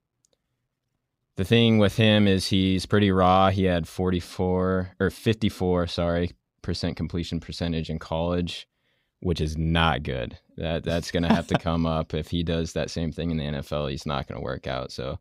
The thing with him is he's pretty raw. He had forty-four or fifty-four, sorry, percent completion percentage in college, which is not good. That that's gonna have to come up if he does that same thing in the NFL. He's not gonna work out, so